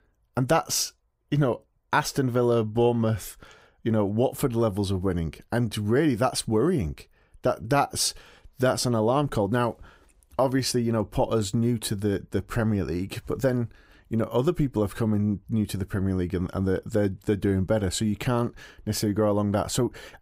And that's, you know, Aston Villa, Bournemouth. You know Watford levels of winning, and really that's worrying. That that's that's an alarm call. Now, obviously, you know Potter's new to the the Premier League, but then you know other people have come in new to the Premier League and and they they're they're doing better. So you can't necessarily go along that. So